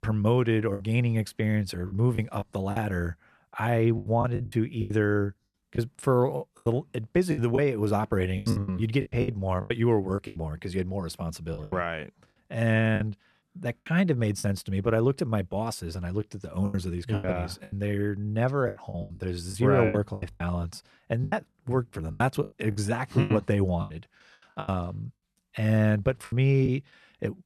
promoted or gaining experience or moving up the ladder, I wanted to either because for the basically the way it was operating is mm-hmm. you'd get paid more, but you were working more because you had more responsibility, right? And. That kind of made sense to me, but I looked at my bosses and I looked at the owners of these companies yeah. and they're never at home. There's zero right. work life balance. And that worked for them. That's what exactly hmm. what they wanted. Um and but for me, it